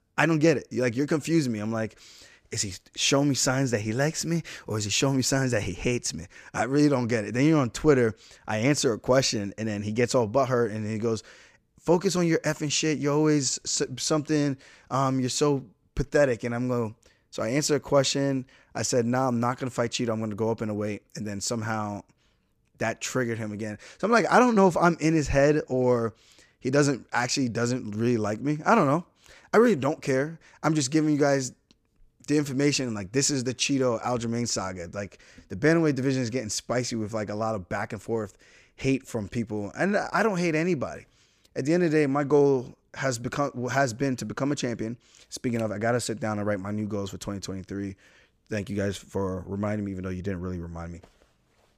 I don't get it. You're like, you're confusing me. I'm like, is he showing me signs that he likes me or is he showing me signs that he hates me? I really don't get it. Then you're on Twitter. I answer a question and then he gets all butthurt and then he goes, focus on your effing shit. You're always something. Um, you're so pathetic. And I'm going to, So I answer a question. I said, no, nah, I'm not going to fight you. I'm going to go up in a way. And then somehow that triggered him again. So I'm like, I don't know if I'm in his head or he doesn't actually doesn't really like me. I don't know. I really don't care. I'm just giving you guys the information. Like this is the Cheeto Algermain saga. Like the Bannerweight division is getting spicy with like a lot of back and forth hate from people, and I don't hate anybody. At the end of the day, my goal has become well, has been to become a champion. Speaking of, I gotta sit down and write my new goals for 2023. Thank you guys for reminding me, even though you didn't really remind me.